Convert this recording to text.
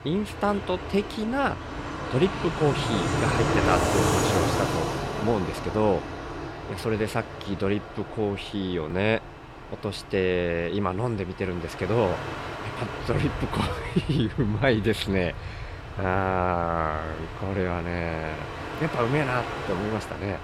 インスタント的なドリップコーヒーが入ってたっていう話をしたと思うんですけど。いや、それでさっきドリップコーヒーをね、落として今飲んでみてるんですけど。やっぱドリップコーヒー うまいですね。あー、これはね、やっぱうめえなって思いましたね